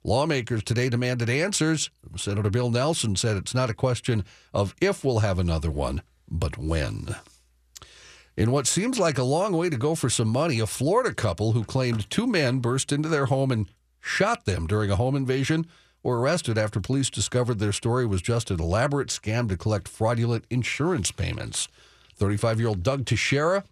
Lawmakers today demanded answers. Senator Bill Nelson said it's not a question of if we'll have another one, but when. In what seems like a long way to go for some money, a Florida couple who claimed two men burst into their home and shot them during a home invasion were arrested after police discovered their story was just an elaborate scam to collect fraudulent insurance payments. 35-year-old Doug Teschera,